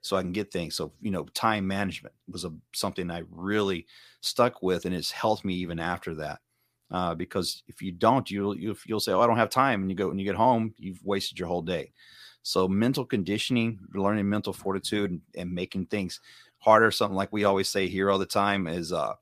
so I can get things. So, you know, time management was a something I really stuck with. And it's helped me even after that, uh, because if you don't, you'll, you'll you'll say, oh, I don't have time. And you go and you get home, you've wasted your whole day. So mental conditioning, learning mental fortitude and, and making things harder. Something like we always say here all the time is uh,